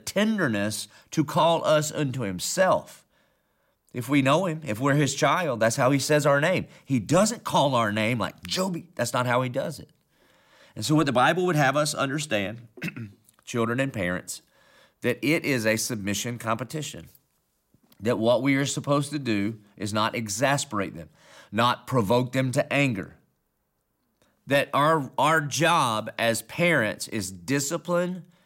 tenderness to call us unto himself. If we know him, if we're his child, that's how he says our name. He doesn't call our name like Joby, that's not how he does it. And so, what the Bible would have us understand, children and parents, that it is a submission competition, that what we are supposed to do is not exasperate them not provoke them to anger that our our job as parents is discipline